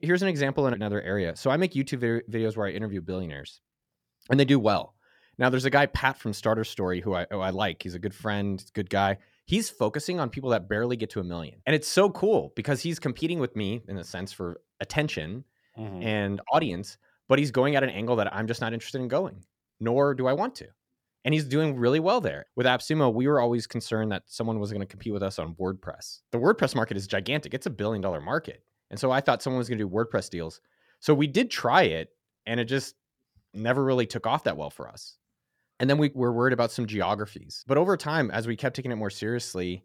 Here's an example in another area. So I make YouTube vi- videos where I interview billionaires and they do well. Now there's a guy, Pat from Starter Story, who I, who I like. He's a good friend, good guy. He's focusing on people that barely get to a million. And it's so cool because he's competing with me in a sense for attention mm-hmm. and audience, but he's going at an angle that I'm just not interested in going, nor do I want to. And he's doing really well there. With AppSumo, we were always concerned that someone was going to compete with us on WordPress. The WordPress market is gigantic, it's a billion dollar market. And so I thought someone was going to do WordPress deals. So we did try it, and it just never really took off that well for us. And then we were worried about some geographies. But over time, as we kept taking it more seriously